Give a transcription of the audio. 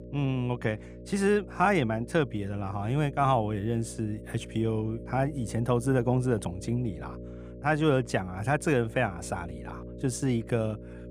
嗯。嗯，OK，其实他也蛮特别的啦，哈。因为刚好我也认识 HPO，他以前投资的公司的总经理啦，他就有讲啊，他这个人非常的沙利啦，就是一个